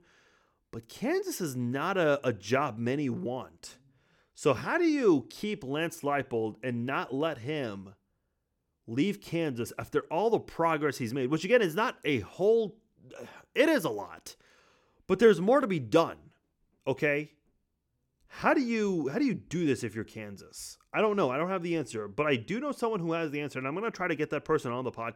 but kansas is not a, a job many want so how do you keep lance leipold and not let him leave kansas after all the progress he's made which again is not a whole it is a lot but there's more to be done okay how do you how do you do this if you're Kansas? I don't know. I don't have the answer, but I do know someone who has the answer, and I'm going to try to get that person on the